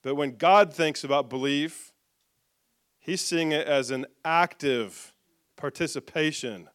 but when God thinks about belief, He's seeing it as an active participation